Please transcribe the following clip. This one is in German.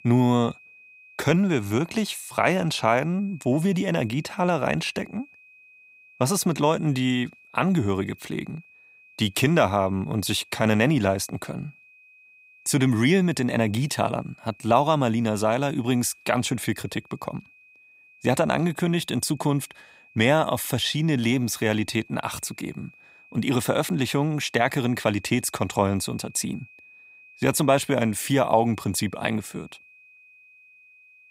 Nur, können wir wirklich frei entscheiden, wo wir die Energietaler reinstecken? Was ist mit Leuten, die Angehörige pflegen, die Kinder haben und sich keine Nanny leisten können? Zu dem Real mit den Energietalern hat Laura Marlina Seiler übrigens ganz schön viel Kritik bekommen. Sie hat dann angekündigt, in Zukunft mehr auf verschiedene Lebensrealitäten Acht zu geben und ihre Veröffentlichungen stärkeren Qualitätskontrollen zu unterziehen. Sie hat zum Beispiel ein Vier-Augen-Prinzip eingeführt.